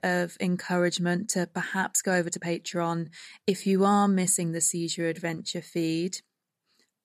of encouragement to perhaps go over to Patreon if you are missing the Seizure Adventure feed,